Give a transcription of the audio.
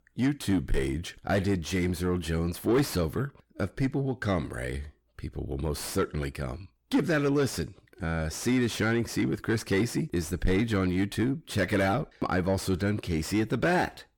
YouTube page, I did James Earl Jones voiceover of "People Will Come, Ray." People will most certainly come. Give that a listen. Uh, sea to Shining Sea with Chris Casey is the page on YouTube. Check it out. I've also done Casey at the Bat,